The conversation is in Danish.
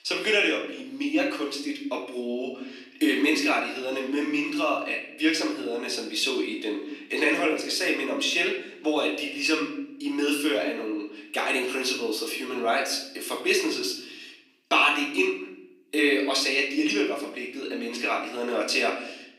så begynder det at blive mere kunstigt at bruge øh, menneskerettighederne, med mindre at virksomhederne, som vi så i den, en anden hollandske sag, men om Shell, hvor at de ligesom i medfør af nogle guiding principles of human rights for businesses, bare det ind, og sagde, at de alligevel var forpligtet af menneskerettighederne og til at